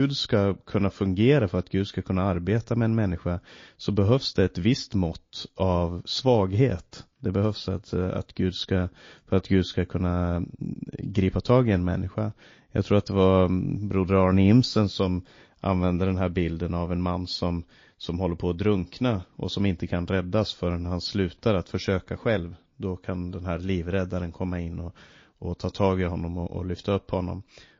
ska kunna fungera, för att Gud ska kunna arbeta med en människa så behövs det ett visst mått av svaghet. Det behövs att, att Gud ska, för att Gud ska kunna gripa tag i en människa. Jag tror att det var broder Arne Jimsen som använde den här bilden av en man som, som håller på att drunkna och som inte kan räddas förrän han slutar att försöka själv. Då kan den här livräddaren komma in och, och ta tag i honom och, och lyfta upp honom.